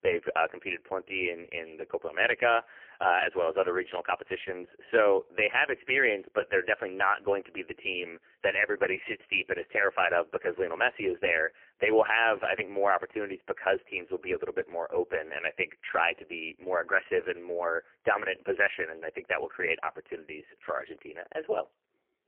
they've uh, competed plenty in in the Copa America uh, as well as other regional competitions so they have experience but they're definitely not going to be the team that everybody sits deep and is terrified of because Lionel Messi is there they will have i think more opportunities because teams will be a little bit more open and i think try to be more aggressive and more dominant in possession and i think that will create opportunities for Argentina as well.